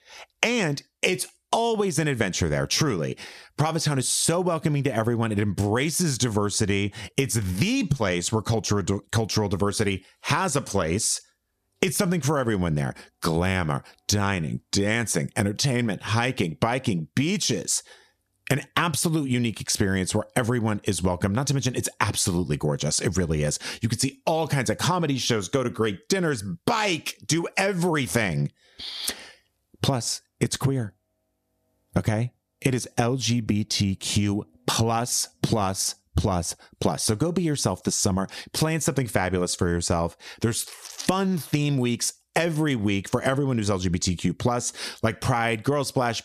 And it's always an adventure there, truly. Providence is so welcoming to everyone. It embraces diversity. It's the place where cultural d- cultural diversity has a place. It's something for everyone there. Glamour, dining, dancing, entertainment, hiking, biking, beaches—an absolute unique experience where everyone is welcome. Not to mention, it's absolutely gorgeous. It really is. You can see all kinds of comedy shows. Go to great dinners. Bike. Do everything. Plus, it's queer. Okay. It is LGBTQ plus, plus, plus, plus. So go be yourself this summer. Plan something fabulous for yourself. There's fun theme weeks every week for everyone who's LGBTQ plus, like Pride, Girl Splash,